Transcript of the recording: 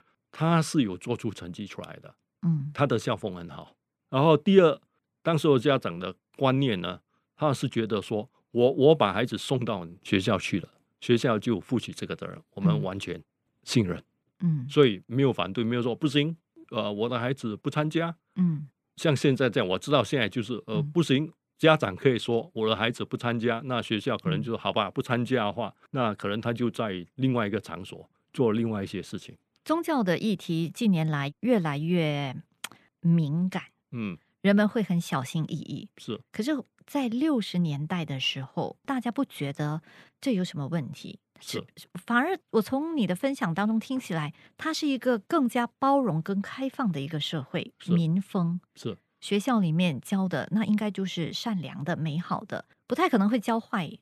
，他是有做出成绩出来的，嗯，他的校风很好。然后第二，当时候家长的观念呢，他是觉得说，我我把孩子送到学校去了，学校就负起这个责任，嗯、我们完全。信任，嗯，所以没有反对，没有说不行。呃，我的孩子不参加，嗯，像现在这样，我知道现在就是呃、嗯，不行。家长可以说我的孩子不参加，那学校可能就好吧、嗯，不参加的话，那可能他就在另外一个场所做另外一些事情。宗教的议题近年来越来越敏感，嗯，人们会很小心翼翼。是，可是，在六十年代的时候，大家不觉得这有什么问题。是，反而我从你的分享当中听起来，它是一个更加包容跟开放的一个社会，民风是学校里面教的那应该就是善良的、美好的，不太可能会教坏